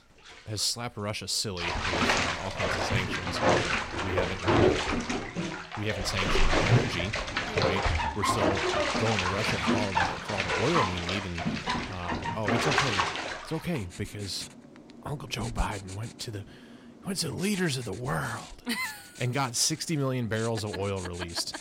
has slapped russia silly with uh, all kinds of sanctions we haven't really we haven't sanctioned their energy yeah. right we're still going to russia for all the for all the oil we need and uh, oh it's okay it's okay because uncle joe biden went to the went to the leaders of the world and got 60 million barrels of oil released